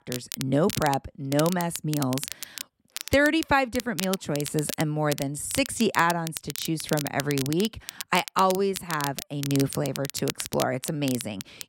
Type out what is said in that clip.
no prep, no mess meals. 35 different meal choices and more than 60 add-ons to choose from every week. I always have a new flavor to explore. It's amazing.